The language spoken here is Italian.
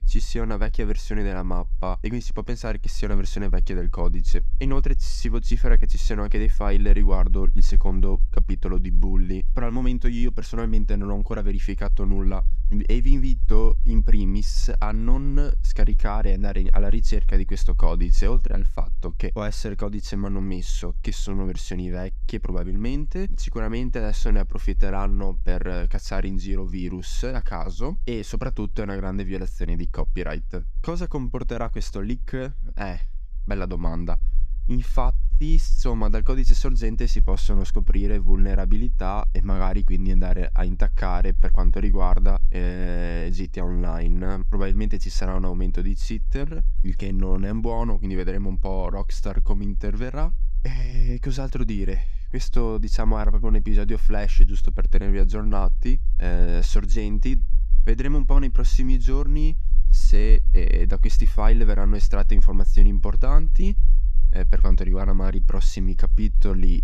ci sia una vecchia versione della mappa e quindi si può pensare che sia una versione vecchia del codice inoltre si vocifera che ci siano anche dei file riguardo il secondo capitolo di bully però al momento io personalmente non ho ancora verificato nulla e vi invito in primis a non scaricare e andare alla ricerca di questo codice oltre al fatto che può essere codice manomesso che sono versioni vecchie probabilmente sicuramente adesso ne approfitteranno per cazzare in giro virus a caso e soprattutto è una grande violazione di copyright cosa comporterà questo leak è eh, bella domanda infatti insomma dal codice sorgente si possono scoprire vulnerabilità e magari quindi andare a intaccare per quanto riguarda eh, gta online probabilmente ci sarà un aumento di citer il che non è buono quindi vedremo un po rockstar come interverrà e eh, cos'altro dire questo, diciamo, era proprio un episodio flash, giusto per tenervi aggiornati. Eh, sorgenti. Vedremo un po' nei prossimi giorni se eh, da questi file verranno estratte informazioni importanti eh, per quanto riguarda magari i prossimi capitoli